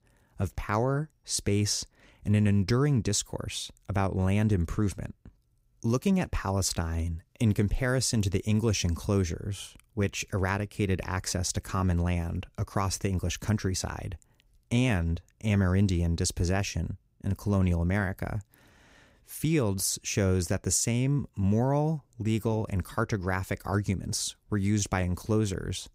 of power, space, and an enduring discourse about land improvement. Looking at Palestine in comparison to the English enclosures, which eradicated access to common land across the English countryside, and Amerindian dispossession in colonial America. Fields shows that the same moral, legal, and cartographic arguments were used by enclosers